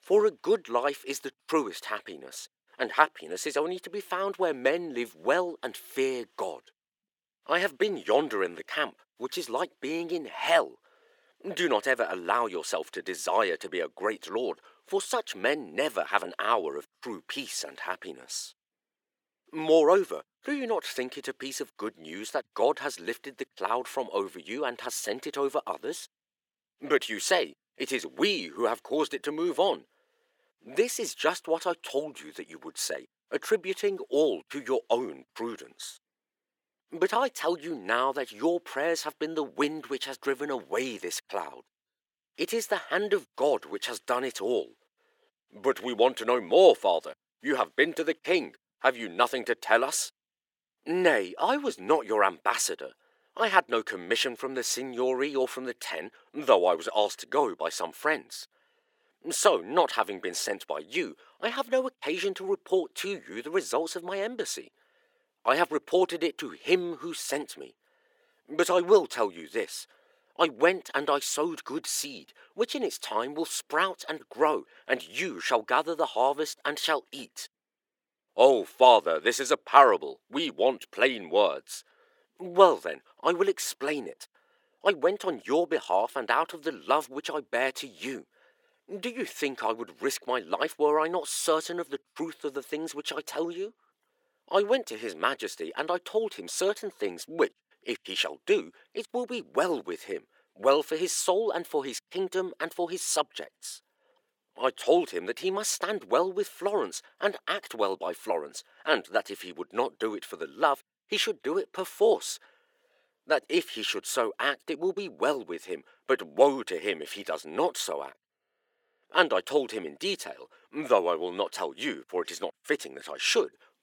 For a good life is the truest happiness, and happiness is only to be found where men live well and fear God. I have been yonder in the camp, which is like being in hell. Do not ever allow yourself to desire to be a great lord, for such men never have an hour of true peace and happiness. Moreover, do you not think it a piece of good news that God has lifted the cloud from over you and has sent it over others? But you say, it is we who have caused it to move on. This is just what I told you that you would say, attributing all to your own prudence. But I tell you now that your prayers have been the wind which has driven away this cloud. It is the hand of God which has done it all. But we want to know more, Father. You have been to the king. Have you nothing to tell us? Nay, I was not your ambassador. I had no commission from the signori or from the ten, though I was asked to go by some friends. So, not having been sent by you, I have no occasion to report to you the results of my embassy. I have reported it to him who sent me. But I will tell you this. I went and I sowed good seed, which in its time will sprout and grow, and you shall gather the harvest and shall eat. Oh, father, this is a parable. We want plain words. Well, then, I will explain it. I went on your behalf and out of the love which I bear to you. Do you think I would risk my life were I not certain of the truth of the things which I tell you? I went to his majesty and I told him certain things which, if he shall do, it will be well with him, well for his soul and for his kingdom and for his subjects. I told him that he must stand well with Florence and act well by Florence, and that if he would not do it for the love, he should do it perforce. That if he should so act, it will be well with him, but woe to him if he does not so act. And I told him in detail, though I will not tell you, for it is not fitting that I should,